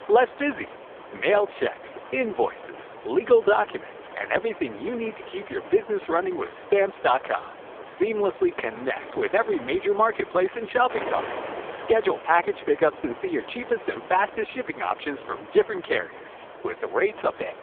less busy. Mail checks, invoices, legal documents, and everything you need to keep your business running with Stamps.com seamlessly connect with every major marketplace and shopping cart. Schedule package pickups and see your cheapest and fastest shipping options from different carriers. With rates up to